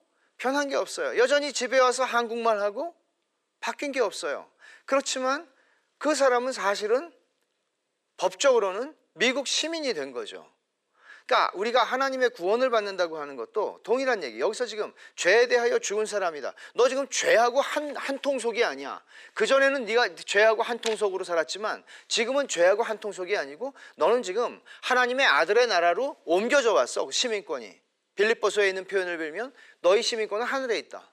변한 게 없어요. 여전히 집에 와서 한국말 하고, 바뀐 게 없어요. 그렇지만, 그 사람은 사실은 법적으로는 미국 시민이 된 거죠. 그러니까 우리가 하나님의 구원을 받는다고 하는 것도 동일한 얘기. 여기서 지금 죄에 대하여 죽은 사람이다. 너 지금 죄하고 한, 한 통속이 아니야. 그전에는 네가 죄하고 한 통속으로 살았지만 지금은 죄하고 한 통속이 아니고 너는 지금 하나님의 아들의 나라로 옮겨져 왔어 시민권이. 빌리보서에 있는 표현을 빌면 너희 시민권은 하늘에 있다.